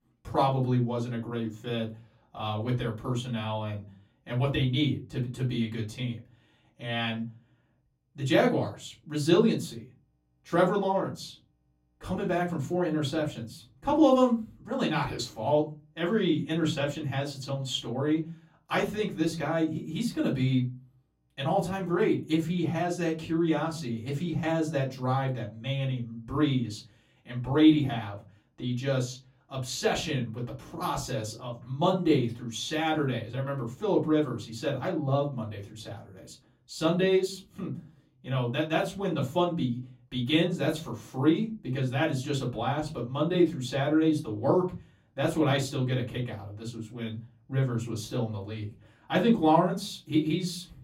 probably wasn't a great fit uh, with their personnel and and what they need to, to be a good team. And the Jaguars, resiliency. Trevor Lawrence coming back from four interceptions. A couple of them really not his fault. Every interception has its own story. I think this guy, he's gonna be. All time great if he has that curiosity, if he has that drive that Manny, Breeze, and Brady have the just obsession with the process of Monday through Saturdays. I remember Philip Rivers, he said, I love Monday through Saturdays. Sundays, hmm, you know, that that's when the fun be, begins. That's for free because that is just a blast. But Monday through Saturdays, the work that's what I still get a kick out of. This was when. Rivers was still in the league. I think Lawrence, he, he's